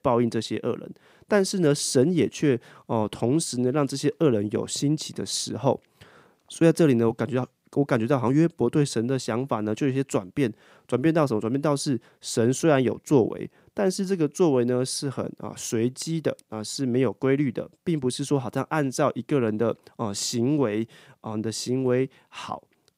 报应这些恶人，但是呢，神也却哦、呃，同时呢，让这些恶人有兴起的时候。所以在这里呢，我感觉到，我感觉到好像约伯对神的想法呢，就有些转变，转变到什么？转变到是神虽然有作为，但是这个作为呢，是很啊、呃、随机的啊、呃，是没有规律的，并不是说好像按照一个人的啊、呃、行为啊、呃、的行为好